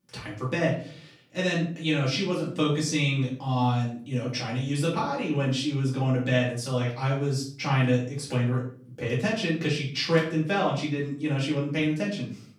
time for bed." and then you know she wasn't focusing on you know trying to use the potty when she was going to bed and so like i was trying to explain to her pay attention because she tripped and fell and she didn't you know she wasn't paying attention